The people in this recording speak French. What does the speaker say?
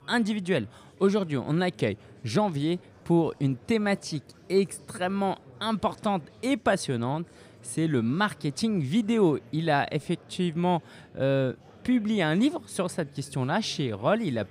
individuels. Aujourd'hui, on accueille Janvier pour une thématique extrêmement importante et passionnante. C'est le marketing vidéo. Il a effectivement euh, publié un livre sur cette question-là chez Roll. Il a